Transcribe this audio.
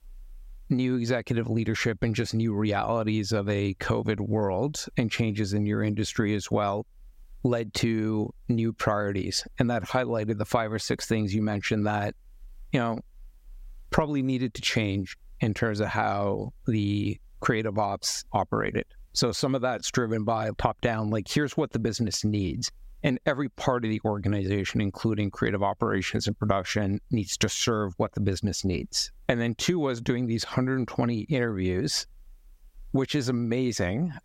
new executive leadership and just new realities of a COVID world and changes in your industry as well, led to new priorities. And that highlighted the five or six things you mentioned that, you know, probably needed to change in terms of how the creative ops operated. So some of that's driven by top down, like here's what the business needs. And every part of the organization, including creative operations and production, needs to serve what the business needs. And then two was doing these hundred and twenty interviews, which is amazing.